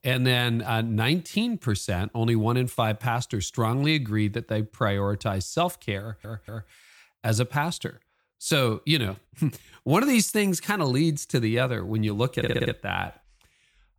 And then uh, 19%, only one in five pastors strongly agreed that they prioritize self care as a pastor. So, you know, one of these things kind of leads to the other when you look at that.